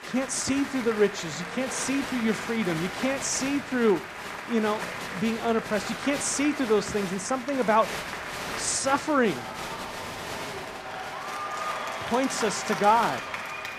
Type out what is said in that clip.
can't see through the riches you can't see through your freedom you can't see through you know being unoppressed you can't see through those things and something about suffering points us to god